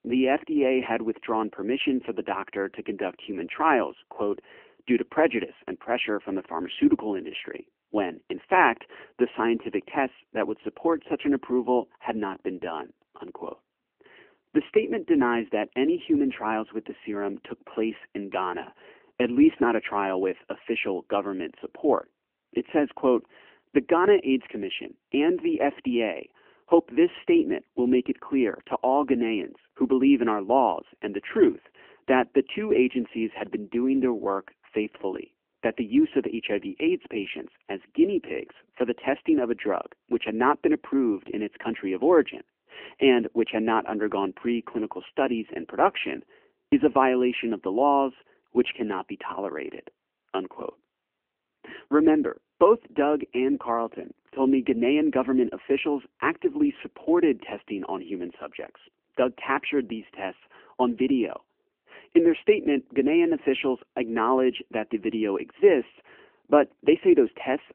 the FDA had withdrawn permission for the doctor to conduct human trials, quote, due to prejudice and pressure from the pharmaceutical industry. When, in fact, the scientific tests that would support such an approval had not been done. Unquote. The statement denies that any human trials with the serum took place in Ghana, at least not a trial with official government support. It says, quote, The Ghana AIDS Commission and the FDA hope this statement will make it clear to all Ghanaians who believe in our laws and the truth that the two agencies had been doing their work faithfully. That the use of HIV AIDS patients as guinea pigs for the testing of a drug which had not been approved in its country of origin and which had not undergone preclinical studies and production is a violation of the laws which cannot be tolerated. Remember, both Doug and Carlton told me Ghanaian government officials actively supported testing on human subjects. Doug captured these tests on video. In their statement, Ghanaian officials acknowledge that the video exists, but they say those tests